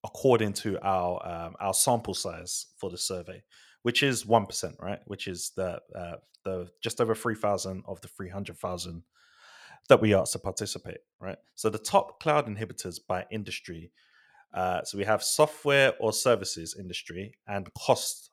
According to our um, our sample size for the survey, which is one percent, right, which is the uh, the just over three thousand of the three hundred thousand that we asked to participate, right. So the top cloud inhibitors by industry. Uh, so we have software or services industry, and cost